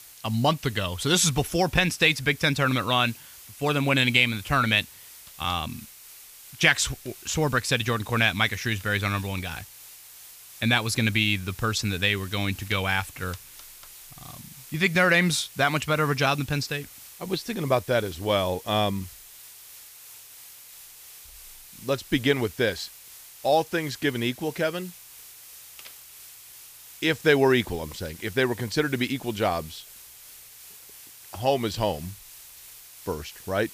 A month ago, so this is before Penn State's Big Ten tournament run, before them winning a game in the tournament. Um, Jack Sorbrick Sw- said to Jordan Cornette, "Micah Shrewsbury's our number one guy," and that was going to be the person that they were going to go after. Um, you think Notre Dame's that much better of a job than Penn State? I was thinking about that as well. Um, let's begin with this: all things given equal, Kevin, if they were equal, I'm saying, if they were considered to be equal jobs home is home first right